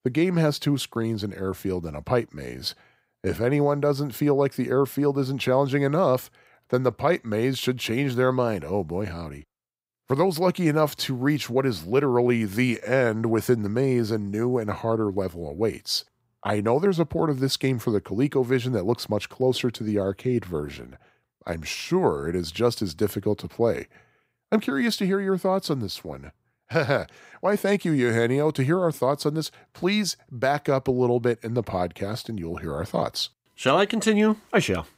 The game has two screens, an airfield, and a pipe maze. If anyone doesn't feel like the airfield isn't challenging enough, then the pipe maze should change their mind. Oh boy, howdy. For those lucky enough to reach what is literally the end within the maze, a new and harder level awaits. I know there's a port of this game for the ColecoVision that looks much closer to the arcade version. I'm sure it is just as difficult to play. I'm curious to hear your thoughts on this one. Why, thank you, Eugenio. To hear our thoughts on this, please back up a little bit in the podcast and you'll hear our thoughts. Shall I continue? I shall.